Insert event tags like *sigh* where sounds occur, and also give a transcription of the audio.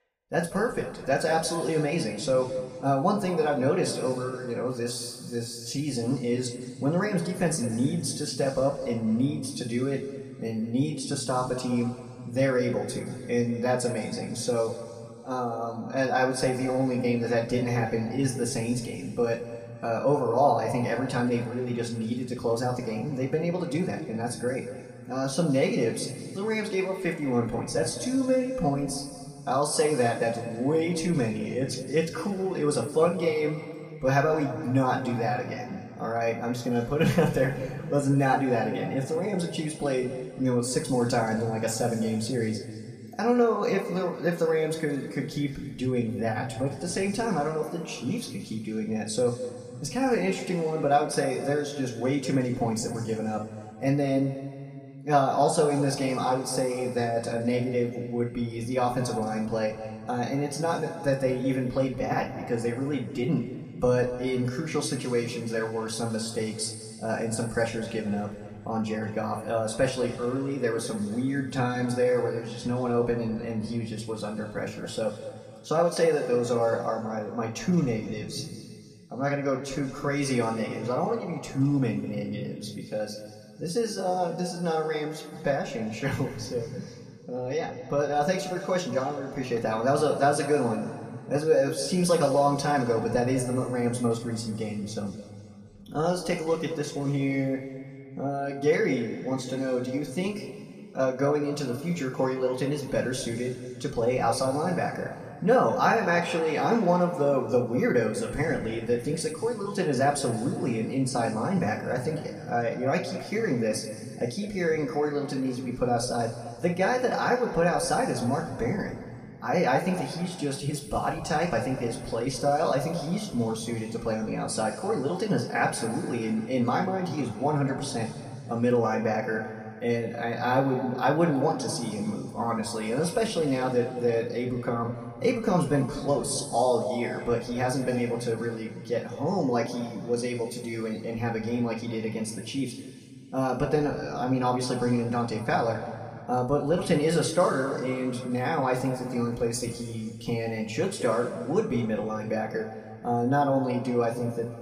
that's perfect that's absolutely amazing so uh, one thing that i've noticed over you know this this season is when the rams defense needs to step up and needs to do it and needs to stop a team they're able to and that's amazing so um, i would say the only game that that didn't happen is the saints game but uh, overall, I think every time they've really just needed to close out the game, they've been able to do that, and that's great. Uh, some negatives: the Rams gave up 51 points. That's too many points. I'll say that. That's way too many. It's it's cool. It was a fun game, but how about we not do that again? All right, I'm just gonna put it out there. Let's not do that again. If the Rams and Chiefs played you know, six more times in like a seven game series, I don't know if the if the Rams could could keep doing that, but at the same time, I don't know if the Chiefs could keep doing that. So. It's kind of an interesting one, but I would say there's just way too many points that were given up. And then uh, also in this game, I would say that a negative would be the offensive line play. Uh, and it's not that they even played bad because they really didn't. But in crucial situations, there were some mistakes uh, and some pressures given up on Jared Goff, uh, especially early. There was some weird times there where there's just no one open and, and he just was under pressure. So so I would say that those are, are my my two negatives. I'm not gonna go too crazy on negatives. I don't want to give you too many negatives because this is uh this is not a Ram's bashing show *laughs* so uh, yeah but uh, thanks for your question John I really appreciate that one. that was a that was a good one that was, it seems like a long time ago, but that is the Ram's most recent game so uh, let's take a look at this one here. Uh, Gary wants to know do you think uh, going into the future Corey Littleton is better suited to play outside linebacker? No, I am actually, I'm one of the the weirdos apparently that thinks that Corey Littleton is absolutely an inside linebacker. I think, uh, you know, I keep hearing this. I keep hearing Corey Littleton needs to be put outside. The guy that I would put outside is Mark Barron. I, I think that he's just his body type. I think his play style. I think he's more suited to play on the outside. Corey Littleton is absolutely, in, in my mind, he is 100% a middle linebacker. And I, I would I wouldn't want to see him move honestly, and especially now that that Abukam has been close all year, but he hasn't been able to really get home like he was able to do and, and have a game like he did against the Chiefs. Uh, but then I mean, obviously bringing in Dante Fowler. Uh, but Littleton is a starter, and now I think that the only place that he can and should start would be middle linebacker. Uh, not only do I think that